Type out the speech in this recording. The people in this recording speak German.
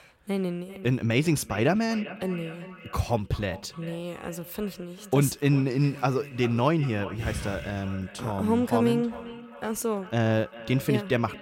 Nee, nee, nee. In Amazing Spider-Man? Äh, nee. Komplett. Nee, also finde ich nicht. Das Und in, in, also den neuen hier, wie heißt der? Ähm, Tom Homecoming. Achso. Äh, den finde ja. ich, der macht